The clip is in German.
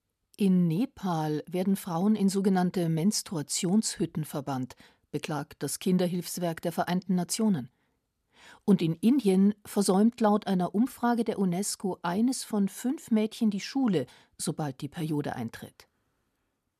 In Nepal werden Frauen in sogenannte Menstruationshütten verbannt, beklagt das Kinderhilfswerk der Vereinten Nationen. Und in Indien versäumt laut einer Umfrage der UNESCO eines von fünf Mädchen die Schule, sobald die Periode eintritt.